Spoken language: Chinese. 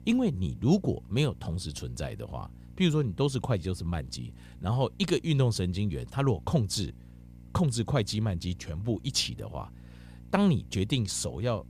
因为你如果没有同时存在的话。比如说，你都是快肌，都是慢肌，然后一个运动神经元，它如果控制控制快肌、慢肌全部一起的话，当你决定手要